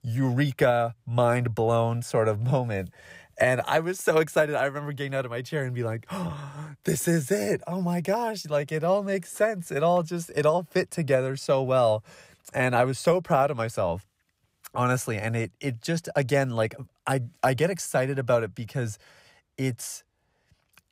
eureka mind blown sort of moment and i was so excited i remember getting out of my chair and being like oh, this is it oh my gosh like it all makes sense it all just it all fit together so well and i was so proud of myself Honestly, and it, it just again, like I I get excited about it because it's